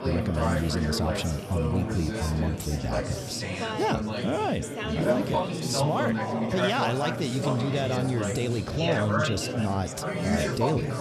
We recommend using this option on weekly or monthly backups. Yeah, all right. Mm-hmm. I like it. Smart. But yeah, I like that you can do that on your daily clone, just not uh, daily,